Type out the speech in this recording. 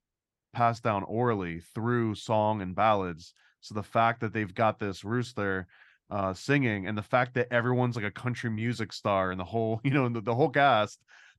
passed down orally through song and ballads so the fact that they've got this rooster uh, singing and the fact that everyone's like a country music star and the whole you know the whole cast